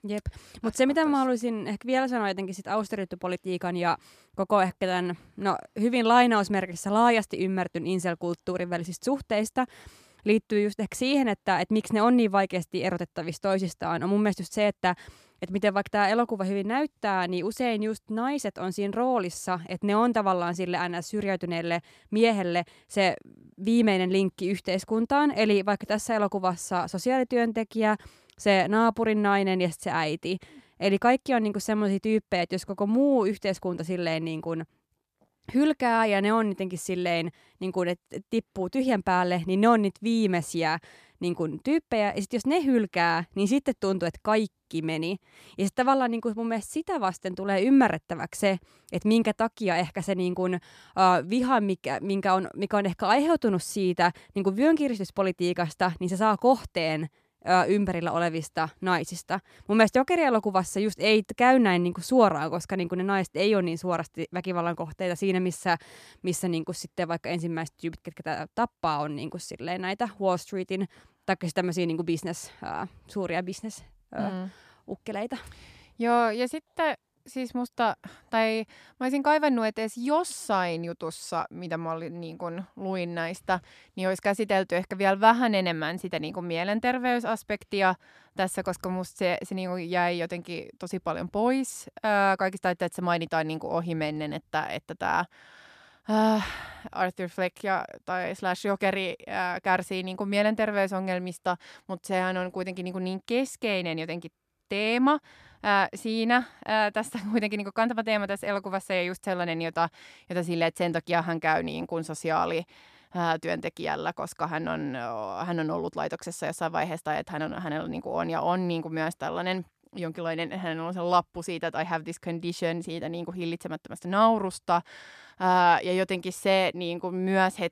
Jep, mutta se mitä tossa. mä haluaisin ehkä vielä sanoa jotenkin sitten austeriittopolitiikan ja koko ehkä tämän, no hyvin lainausmerkissä laajasti ymmärtyn inselkulttuurin välisistä suhteista, liittyy just ehkä siihen, että, että, että miksi ne on niin vaikeasti erotettavissa toisistaan. On mun mielestä just se, että että miten vaikka tämä elokuva hyvin näyttää, niin usein just naiset on siinä roolissa, että ne on tavallaan sille aina syrjäytyneelle miehelle se viimeinen linkki yhteiskuntaan. Eli vaikka tässä elokuvassa sosiaalityöntekijä, se naapurin nainen ja sitten se äiti. Eli kaikki on niinku semmoisia tyyppejä, että jos koko muu yhteiskunta silleen... Niinku hylkää ja ne on jotenkin silleen, niin että tippuu tyhjän päälle, niin ne on niitä viimeisiä niin tyyppejä. Ja sitten jos ne hylkää, niin sitten tuntuu, että kaikki meni. Ja sitten tavallaan niin kun mun mielestä sitä vasten tulee ymmärrettäväksi, että minkä takia ehkä se niin kun, äh, viha, mikä, mikä, on, mikä on ehkä aiheutunut siitä niin vyönkiristyspolitiikasta, niin se saa kohteen ympärillä olevista naisista. Mun mielestä jokerielokuvassa just ei käy näin niinku suoraan, koska niinku ne naiset ei ole niin suorasti väkivallan kohteita siinä, missä, missä niinku sitten vaikka ensimmäiset tyypit, ketkä tappaa, on niinku näitä Wall Streetin tai tämmöisiä niinku business, uh, suuria bisnesukkeleita. Uh, mm. Joo, ja sitten Siis musta, tai, mä olisin kaivannut, että edes jossain jutussa, mitä mä olin, niin kun, luin näistä, niin olisi käsitelty ehkä vielä vähän enemmän sitä niin mielenterveysaspektia tässä, koska musta se, se niin jäi jotenkin tosi paljon pois. Ää, kaikista että se mainitaan niin ohimennen, että, että tämä äh, Arthur Fleck ja, tai Slash Joker kärsii niin mielenterveysongelmista, mutta sehän on kuitenkin niin, niin keskeinen jotenkin teema Äh, siinä. Äh, tästä tässä kuitenkin niinku kantava teema tässä elokuvassa ja just sellainen, jota, jota silleen, että sen takia hän käy niin sosiaali työntekijällä, koska hän on, hän on, ollut laitoksessa jossain vaiheessa, että hän on, hänellä niinku, on ja on niinku, myös tällainen jonkinlainen, hänellä on se lappu siitä, että I have this condition, siitä niinku, hillitsemättömästä naurusta. Äh, ja jotenkin se niinku, myös